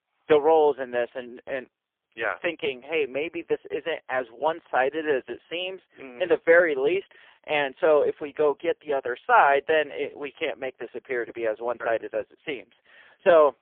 the roles in this and and yeah. thinking hey maybe this isn't as one-sided as it seems mm-hmm. in the very least and so if we go get the other side then it, we can't make this appear to be as one-sided right. as it seems so